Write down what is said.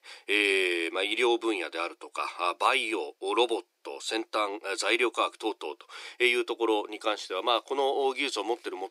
、えー、まあ、医療分野であるとか、あバイオ、ロボット、先端、材料科学等々というところに関しては、まあ、この技術を持っている、持